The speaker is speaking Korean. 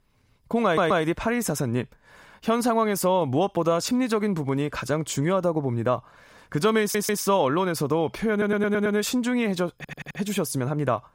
콩 아이디 8144님, 현 상황에서 무엇보다 심리적인 부분이 가장 중요하다고 봅니다. 그 점에 있어 언론에서도 표현을 신중히 해주셨으면 합니다.